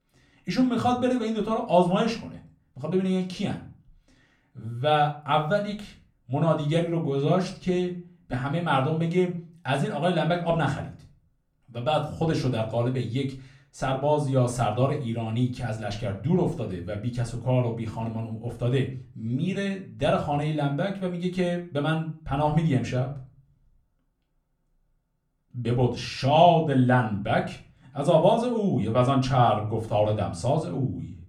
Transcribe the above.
ایشون میخواد بره و این دوتا رو آزمایش کنه میخواد ببینه یه کیان و اول یک منادیگری رو گذاشت که به همه مردم بگه از این آقای لنبک آب نخرید و بعد خودش رو در قالب یک سرباز یا سردار ایرانی که از لشکر دور افتاده و بی کس و کار و بی خانمان اون افتاده میره در خانه لنبک و میگه که به من پناه میدی امشب به بود شاد لنبک از آواز او و از آن چرب گفتار دمساز اوی